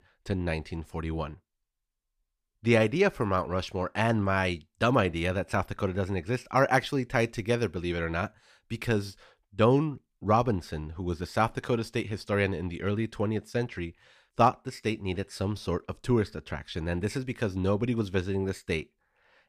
1941. The idea for Mount Rushmore and my dumb idea that South Dakota doesn't exist are actually tied together, believe it or not, because Don Robinson, who was a South Dakota state historian in the early 20th century, thought the state needed some sort of tourist attraction and this is because nobody was visiting the state.